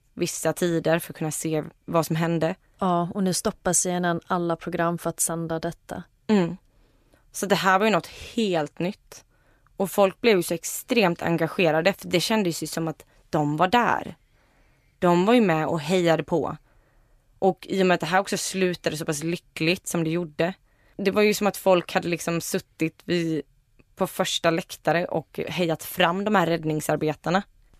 vissa tider för att kunna se vad som hände. Ja, och nu stoppas igen alla program för att sända detta. Mm. Så det här var ju något helt nytt. Och Folk blev ju så extremt engagerade, för det kändes ju som att de var där. De var ju med och hejade på. Och I och med att det här också slutade så pass lyckligt... som Det, gjorde, det var ju som att folk hade liksom suttit vid, på första läktare och hejat fram de här räddningsarbetarna.